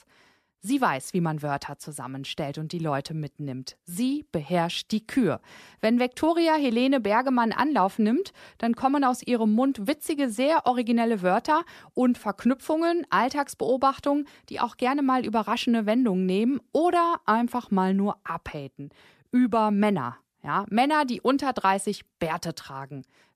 Sie weiß, wie man Wörter zusammenstellt und die Leute mitnimmt. Sie beherrscht die Kür. Wenn Victoria Helene Bergemann anlauf nimmt, dann kommen aus ihrem Mund witzige, sehr originelle Wörter und Verknüpfungen, Alltagsbeobachtungen, die auch gerne mal überraschende Wendungen nehmen oder einfach mal nur abhäten. Über Männer. Ja, Männer, die unter 30 Bärte tragen.